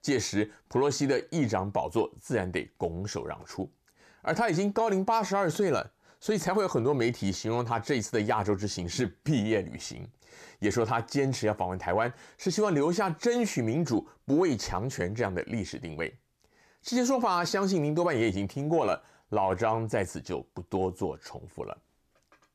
届时普洛西的议长宝座自然得拱手让出。而他已经高龄八十二岁了，所以才会有很多媒体形容他这一次的亚洲之行是毕业旅行，也说他坚持要访问台湾，是希望留下争取民主、不畏强权这样的历史定位。这些说法、啊，相信您多半也已经听过了。老张在此就不多做重复